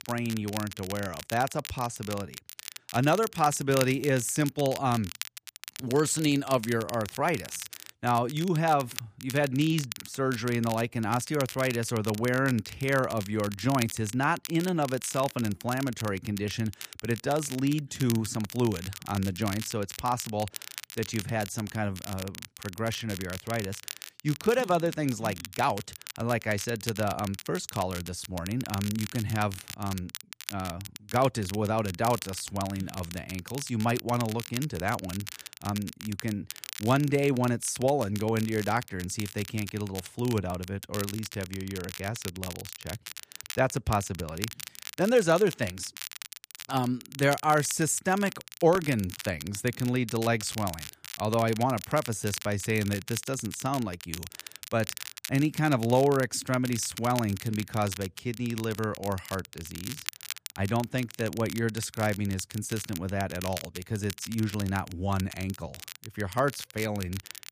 you weren 't aware of that 's a possibility. Another possibility is simple um, worsening of your arthritis now you have you 've had knee surgery and the like and osteoarthritis or the wear and tear of your joints is not in and of itself an inflammatory condition, but it does lead to some fluid on the joints, so it 's possible. That you've had some kind of uh, progression of your arthritis, you could have other things like gout. Like I said to the um, first caller this morning, um, you can have um, uh, gout. Is without a doubt a swelling of the ankles. You might want to look into that one. Um, you can one day when it's swollen, go into your doctor and see if they can't get a little fluid out of it, or at least have your uric acid levels checked. That's a possibility. Then there's other things. Um, there are systemic organ things that can lead to leg swelling although i want to preface this by saying that this doesn't sound like you but any kind of lower extremity swelling can be caused by kidney liver or heart disease i don't think that what you're describing is consistent with that at all because it's usually not one ankle if your heart's failing